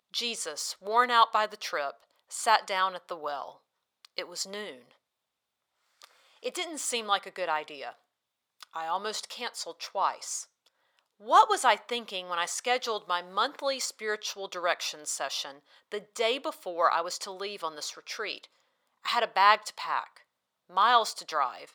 Jesus, worn out by the trip, sat down at the well. It was noon. It didn't seem like a good idea i almost canceled twice what was i thinking when i scheduled my monthly spiritual direction session the day before i was to leave on this retreat i had a bag to pack miles to drive